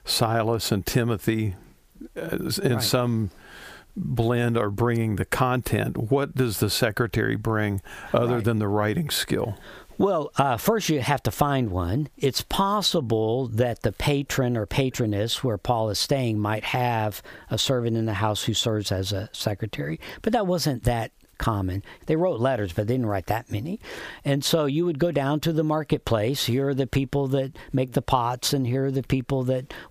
Silas and Timothy, uh, in right. some blend, are bringing the content. What does the secretary bring other right. than the writing skill? Well, uh, first you have to find one. It's possible that the patron or patroness where Paul is staying might have a servant in the house who serves as a secretary, but that wasn't that common. They wrote letters, but they didn't write that many. And so you would go down to the marketplace. Here are the people that make the pots, and here are the people that